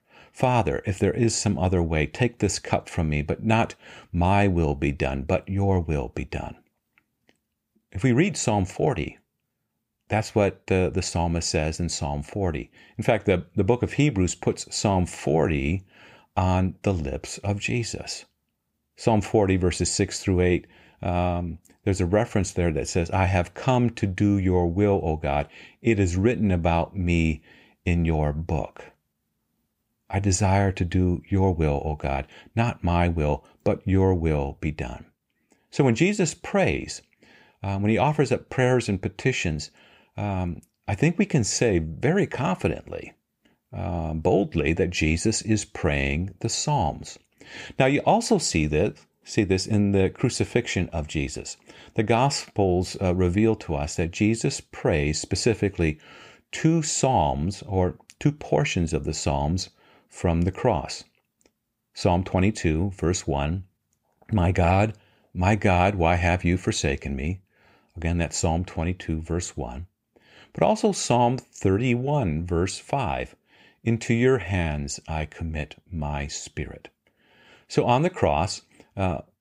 father if there is some other way take this cup from me but not my will be done but your will be done if we read psalm 40. That's what the, the psalmist says in Psalm 40. In fact, the, the book of Hebrews puts Psalm 40 on the lips of Jesus. Psalm 40, verses 6 through 8, um, there's a reference there that says, I have come to do your will, O God. It is written about me in your book. I desire to do your will, O God, not my will, but your will be done. So when Jesus prays, uh, when he offers up prayers and petitions, um, I think we can say very confidently, uh, boldly that Jesus is praying the Psalms. Now, you also see this, see this in the crucifixion of Jesus. The Gospels uh, reveal to us that Jesus prays specifically two Psalms or two portions of the Psalms from the cross. Psalm 22 verse 1. My God, my God, why have you forsaken me? Again, that's Psalm 22 verse 1 but also psalm thirty one verse five into your hands I commit my spirit, so on the cross, uh,